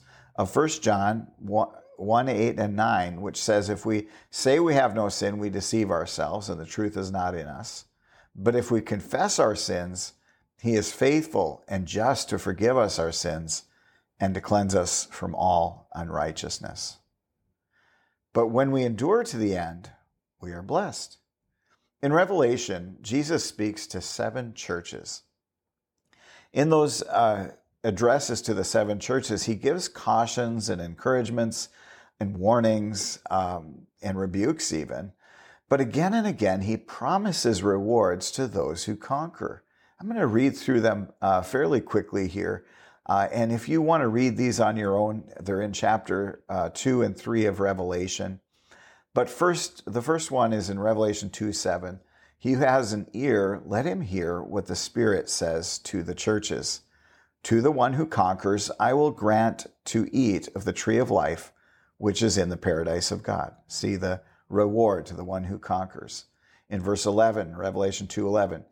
of 1 John 1 8 and 9, which says, If we say we have no sin, we deceive ourselves and the truth is not in us. But if we confess our sins, he is faithful and just to forgive us our sins and to cleanse us from all unrighteousness. But when we endure to the end, we are blessed. In Revelation, Jesus speaks to seven churches. In those uh, addresses to the seven churches, he gives cautions and encouragements and warnings um, and rebukes, even. But again and again, he promises rewards to those who conquer i'm going to read through them uh, fairly quickly here uh, and if you want to read these on your own they're in chapter uh, two and three of revelation but first the first one is in revelation 2.7 he who has an ear let him hear what the spirit says to the churches to the one who conquers i will grant to eat of the tree of life which is in the paradise of god see the reward to the one who conquers in verse 11 revelation 2.11